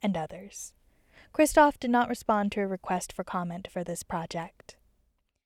and others Kristoff did not respond to a request for comment for this project.